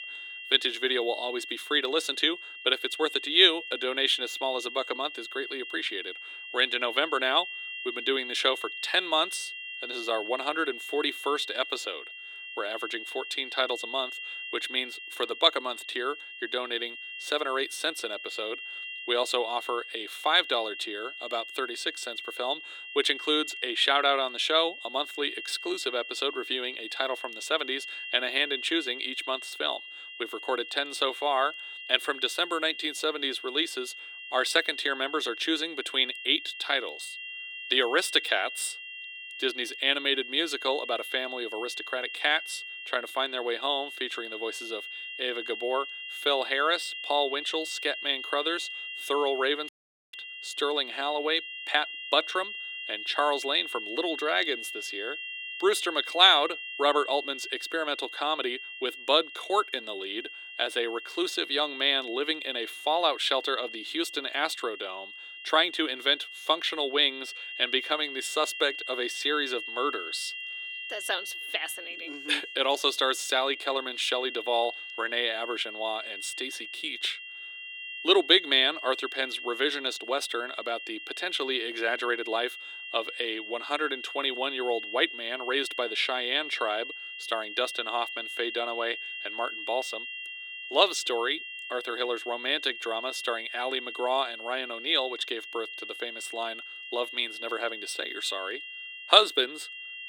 Vintage video will always be free to listen to, but if it's worth it to you, a donation as small as a buck a month is greatly appreciated. We're into November now. We've been doing the show for 10 months, and this is our 141st episode. We're averaging 14 titles a month, which means for the buck a month tier, you're donating seven or eight cents an episode. We also offer a $5 tier, about 36 cents per film, which includes a shout out on the show, a monthly exclusive episode reviewing a title from the 70s, and a hand in choosing each month's film. We've recorded 10 so far, and from December 1970s releases, our second tier members are choosing between eight titles The Aristocats, Disney's animated musical about a family of aristocratic cats trying to find their way home featuring the voices of ava gabor phil harris paul winchell scatman crothers thurl ravenscroft sterling halloway pat buttram and charles lane from little dragons this year brewster mcleod robert altman's experimental comedy with bud cort in the lead as a reclusive young man living in a fallout shelter of the houston astrodome trying to invent functional wings and becoming the suspect of a series of murders that sounds fascinating. it also stars Sally Kellerman, Shelley Duvall, Renee Abergenois, and Stacey Keach. Little Big Man, Arthur Penn's revisionist western about the potentially exaggerated life of a 121 year old white man raised by the Cheyenne tribe, starring Dustin Hoffman, Faye Dunaway, and Martin Balsam. Love Story, Arthur Hiller's romantic drama starring Ali McGraw and Ryan O'Neal, which gave birth to the famous line Love means never having to say you're sorry. Husbands,